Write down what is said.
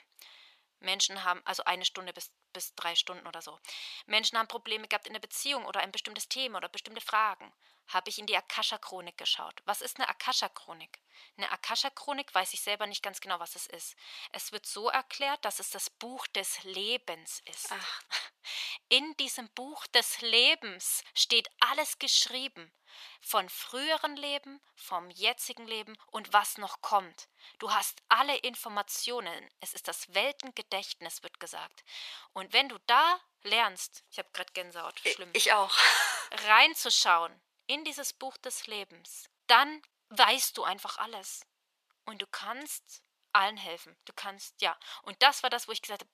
Menschen haben also eine Stunde bis bis drei Stunden oder so. Menschen haben Probleme gehabt in der Beziehung oder ein bestimmtes Thema oder bestimmte Fragen, habe ich in die Akasha Chronik geschaut. Was ist eine Akasha Chronik? Eine Akasha Chronik weiß ich selber nicht ganz genau, was es ist. Es wird so erklärt, dass es das Buch des Lebens ist. Ach. In diesem Buch des Lebens steht alles geschrieben von früheren leben vom jetzigen leben und was noch kommt du hast alle informationen es ist das weltengedächtnis wird gesagt und wenn du da lernst ich habe gerade gänsehaut schlimm ich, ich auch reinzuschauen in dieses buch des lebens dann weißt du einfach alles und du kannst allen helfen. Du kannst ja. Und das war das, wo ich gesagt